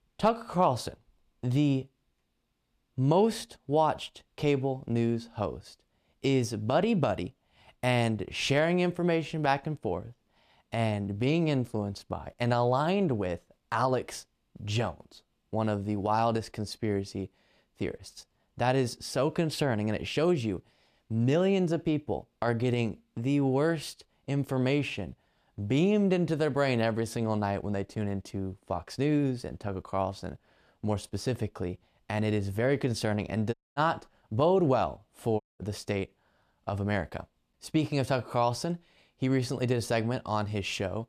Tucker Carlson, the most watched cable news host, is buddy buddy and sharing information back and forth. And being influenced by and aligned with Alex Jones, one of the wildest conspiracy theorists. That is so concerning, and it shows you millions of people are getting the worst information beamed into their brain every single night when they tune into Fox News and Tucker Carlson, more specifically. And it is very concerning and does not bode well for the state of America. Speaking of Tucker Carlson, he recently did a segment on his show